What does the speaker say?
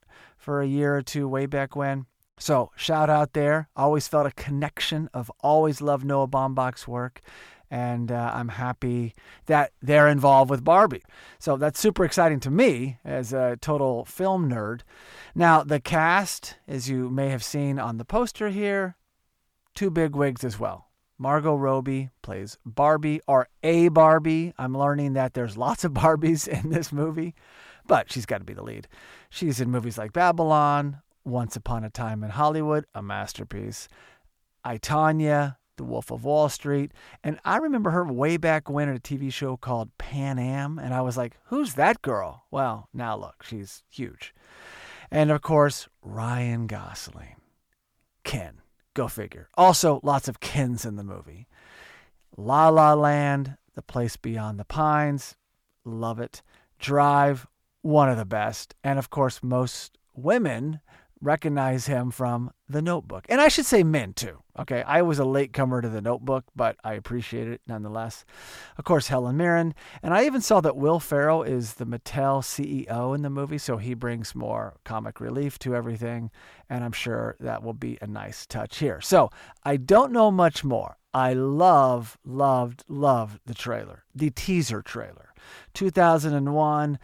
for a year or two way back when. So shout out there! I always felt a connection. Of always loved Noah Bombach's work and uh, i'm happy that they're involved with barbie so that's super exciting to me as a total film nerd now the cast as you may have seen on the poster here two big wigs as well margot robbie plays barbie or a barbie i'm learning that there's lots of barbies in this movie but she's got to be the lead she's in movies like babylon once upon a time in hollywood a masterpiece itanya the Wolf of Wall Street, and I remember her way back when at a TV show called Pan Am, and I was like, who's that girl? Well, now look, she's huge. And, of course, Ryan Gosling. Ken. Go figure. Also, lots of Kens in the movie. La La Land, The Place Beyond the Pines. Love it. Drive, one of the best. And, of course, most women recognize him from... The notebook. And I should say men too. Okay. I was a latecomer to the notebook, but I appreciate it nonetheless. Of course, Helen Mirren. And I even saw that Will Farrell is the Mattel CEO in the movie. So he brings more comic relief to everything. And I'm sure that will be a nice touch here. So I don't know much more. I love, loved, loved the trailer, the teaser trailer. 2001,